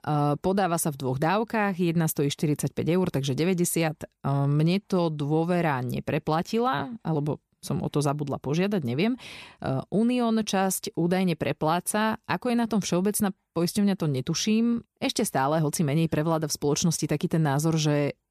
Podáva sa v dvoch dávkach, jedna stojí 45 eur, takže 90. Mne to dôvera nepreplatila, alebo som o to zabudla požiadať, neviem. Unión časť údajne prepláca. Ako je na tom všeobecná poistňovňa, to netuším. Ešte stále, hoci menej prevláda v spoločnosti taký ten názor, že